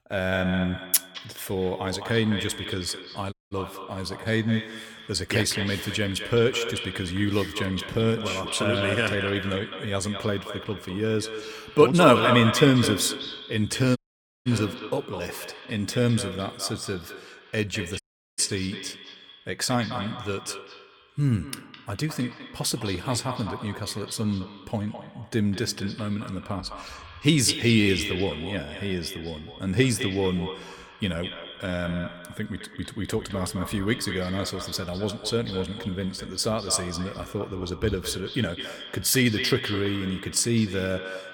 for Isaac Hayden just because I love Isaac Hayden there's a case to yes. made for james perch just because you love james perch well absolutely uh, yeah. taylor even though he hasn't played for the club for years but I no i mean in terms of in terms of uplift in terms of that sort of edge of the seat excitement that hmm, i do think possibly has happened at newcastle at some point dim distant moment in the past he's he is the one yeah he is the one and he's the one you know um, i think we t- we, t- we talked about him a few weeks ago, and I sort of said i wasn 't certainly wasn 't convinced at the start of the season that I thought there was a bit of sort of you know could see the trickery and you could see the